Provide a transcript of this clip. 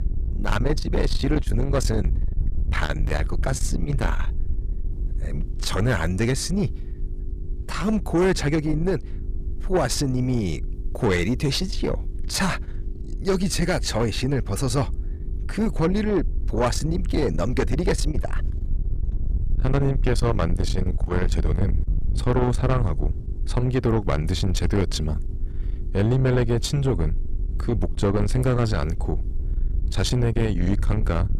남의 집에 씨를 주는 것은 반대할 것 같습니다. 저는 안 되겠으니 다음 고엘 자격이 있는 보아스님이 고엘이 되시지요. 자 여기 제가 저의 신을 벗어서 그 권리를 보아스님께 넘겨드리겠습니다. 하나님께서 만드신 고엘 제도는 서로 사랑하고. 섬기도록 만드신 제도였지만, 엘리멜렉의 친족은 그 목적은 생각하지 않고, 자신에게 유익한가